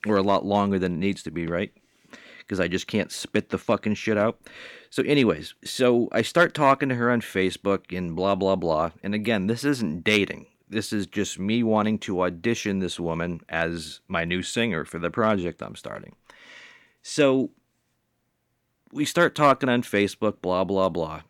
or a lot longer than it needs to be, right? Because I just can't spit the fucking shit out. So, anyways, so I start talking to her on Facebook and blah, blah, blah. And again, this isn't dating, this is just me wanting to audition this woman as my new singer for the project I'm starting. So, we start talking on Facebook, blah, blah, blah,